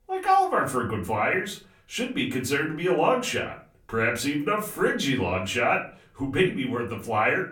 like all of our frequent flyers, should be considered to be a long shot, perhaps even a fringy long shot, who may be worth a flyer